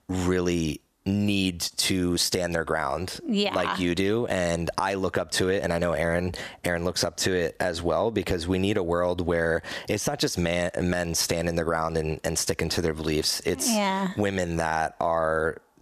really need to stand their ground yeah. like you do and I look up to it and I know Aaron Aaron looks up to it as well because we need a world where it's not just man, men standing their ground and, and sticking to their beliefs it's yeah. women that are